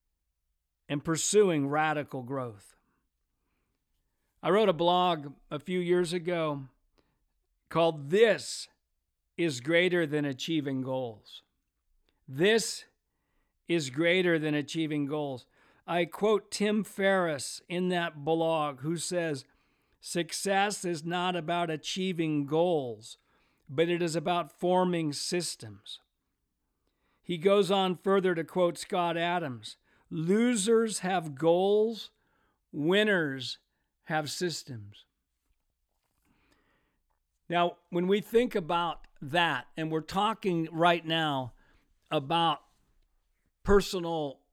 and pursuing radical growth. I wrote a blog a few years ago called This is Greater Than Achieving Goals. This is greater than achieving goals. I quote Tim Ferriss in that blog, who says, Success is not about achieving goals, but it is about forming systems. He goes on further to quote Scott Adams Losers have goals, winners have systems. Now, when we think about that, and we're talking right now, about personal